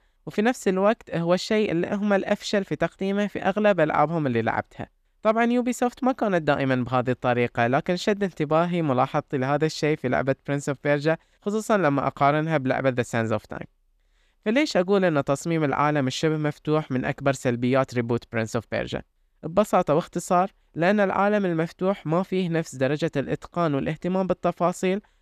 وفي نفس الوقت هو الشيء اللي هم الأفشل في تقديمه في أغلب ألعابهم اللي لعبتها طبعا يوبي سوفت ما كانت دائما بهذه الطريقة لكن شد انتباهي ملاحظتي لهذا الشيء في لعبة برنس اوف بيرجا خصوصا لما أقارنها بلعبة The سانز of Time. فليش أقول أن تصميم العالم الشبه مفتوح من أكبر سلبيات ريبوت برنس اوف بيرجا ببساطة واختصار لأن العالم المفتوح ما فيه نفس درجة الإتقان والاهتمام بالتفاصيل